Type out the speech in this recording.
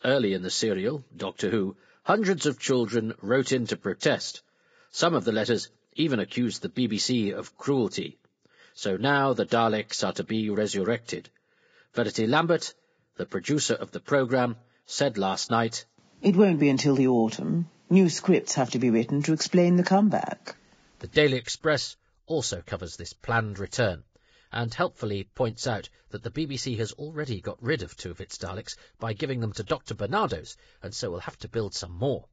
early in the serial, Doctor Who, hundreds of children wrote in to protest. Some of the letters even accused the BBC of cruelty. So now the Daleks are to be resurrected. Verity Lambert, the producer of the programme, said last night. It won't be until the autumn. New scripts have to be written to explain the comeback. The Daily Express also covers this planned return, and helpfully points out that the BBC has already got rid of two of its Daleks by giving them to Dr. Bernardo's, and so will have to build some more.